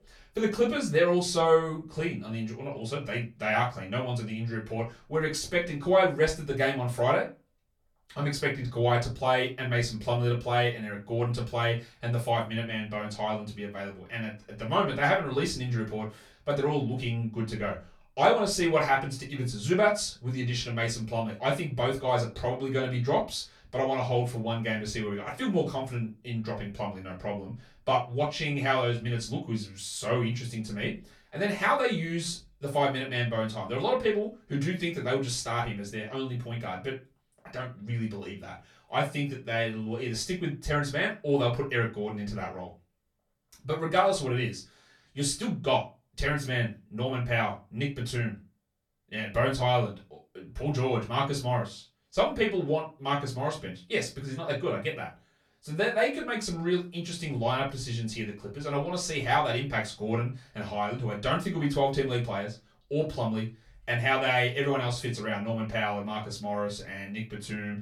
For the Clippers, they're also clean on the injury. Well, not also, they, they are clean. No one's on the injury report. We're expecting Kawhi rested the game on Friday. I'm expecting Kawhi to play and Mason Plumlee to play and Eric Gordon to play and the five-minute man, Bones Highland, to be available. And at, at the moment, they haven't released an injury report, but they're all looking good to go. I want to see what happens to Zubats with the addition of Mason Plumley. I think both guys are probably going to be drops, but I want to hold for one game to see where we go. I feel more confident in dropping Plumley, no problem. But watching how those minutes look is so interesting to me. And then how they use the five-minute man bone time. There are a lot of people who do think that they'll just start him as their only point guard, but I don't really believe that. I think that they'll either stick with Terrence Mann or they'll put Eric Gordon into that role. But regardless of what it is, you've still got. Terrence Mann, Norman Powell, Nick Batum, yeah, Bones Highland, Paul George, Marcus Morris. Some people want Marcus Morris' bench. Yes, because he's not that good. I get that. So they could make some real interesting lineup decisions here, the Clippers. And I want to see how that impacts Gordon and Highland, who I don't think will be 12 team league players, or Plumlee, and how they everyone else fits around Norman Powell and Marcus Morris and Nick Batum